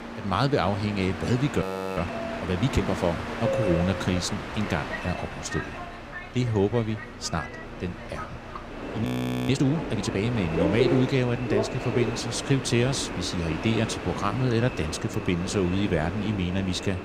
at meget vil afhænge af, hvad vi gør, og hvad vi kæmper for, når coronakrisen engang er overstået. Det håber vi snart, den er. I næste uge er vi tilbage med en normal udgave af Den Danske Forbindelse. Skriv til os, hvis I har idéer til programmet eller Danske Forbindelser ude i verden, I mener, vi skal